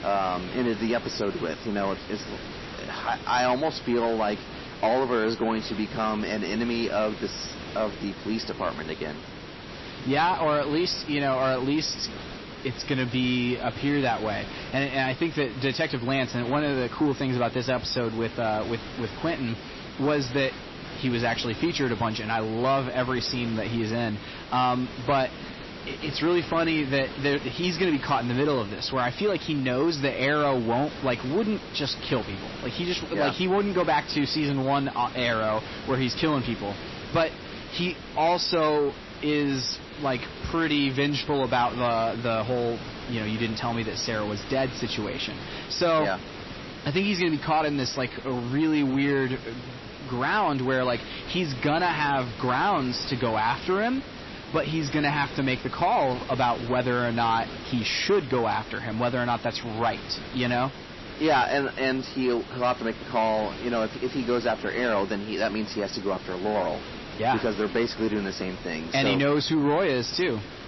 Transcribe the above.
ended the episode with. You know, it's, it's I, I almost feel like Oliver is going to become an enemy of this of the police department again. Yeah, or at least you know, or at least it's going to be appear that way. And and I think that Detective Lance and one of the cool things about this episode with uh, with with Quentin was that he was actually featured a bunch and I love every scene that he is in. Um, but it's really funny that there, he's going to be caught in the middle of this where I feel like he knows the arrow won't like, wouldn't just kill people. Like he just, yeah. like he wouldn't go back to season one uh, arrow where he's killing people, but he also is like pretty vengeful about the, the whole, you know, you didn't tell me that Sarah was dead situation. So yeah. I think he's going to be caught in this like a really weird, uh, Ground where like he's gonna have grounds to go after him, but he's gonna have to make the call about whether or not he should go after him, whether or not that's right, you know. Yeah, and and he he'll, he'll have to make a call. You know, if if he goes after Arrow, then he that means he has to go after Laurel, yeah, because they're basically doing the same thing. So. And he knows who Roy is too.